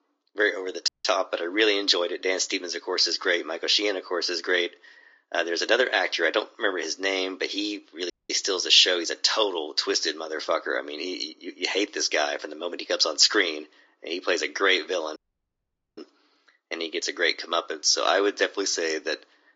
very over the top, but I really enjoyed it. Dan Stevens, of course, is great. Michael Sheehan, of course, is great. Uh, there's another actor I don't remember his name, but he really steals the show. He's a total twisted motherfucker. I mean, he—you you hate this guy from the moment he comes on screen, and he plays a great villain, and he gets a great comeuppance. So I would definitely say that